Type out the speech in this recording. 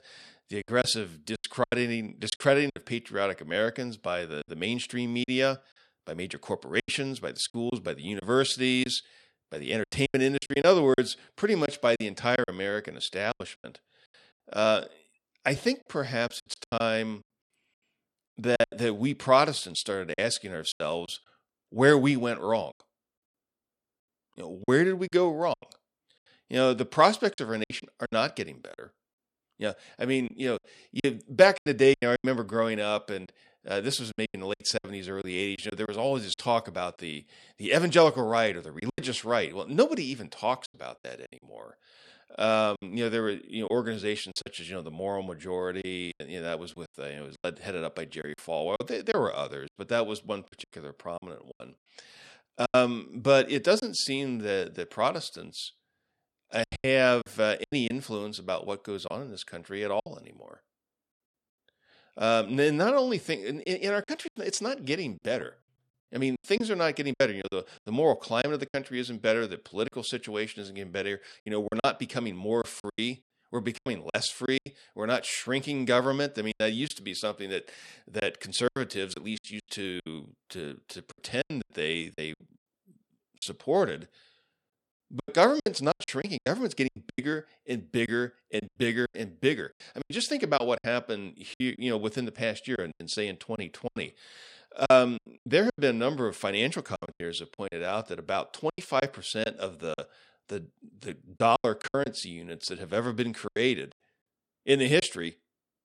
the aggressive discrediting, discrediting of patriotic americans by the, the mainstream media, by major corporations, by the schools, by the universities, by the entertainment industry, in other words, pretty much by the entire american establishment. Uh, i think perhaps it's time that, that we protestants started asking ourselves where we went wrong. You know, where did we go wrong? you know, the prospects of our nation are not getting better. Yeah, you know, I mean, you know, you back in the day, you know, I remember growing up, and uh, this was maybe in the late seventies, early eighties. You know, there was always this talk about the the evangelical right or the religious right. Well, nobody even talks about that anymore. Um, you know, there were you know, organizations such as you know the Moral Majority, and you know that was with uh, you know, it was led headed up by Jerry Falwell. They, there were others, but that was one particular prominent one. Um, but it doesn't seem that the Protestants have uh, any influence about what goes on in this country at all anymore. Um, and not only things, in, in our countries, it's not getting better. I mean, things are not getting better. You know, the, the moral climate of the country isn't better. The political situation isn't getting better. You know, we're not becoming more free. We're becoming less free. We're not shrinking government. I mean, that used to be something that that conservatives at least used to to, to pretend that they they supported, but government's not shrinking. Government's getting bigger and bigger and bigger and bigger. I mean, just think about what happened here, you know, within the past year and then say in 2020. Um, there have been a number of financial commentators that pointed out that about 25% of the the, the dollar currency units that have ever been created in the history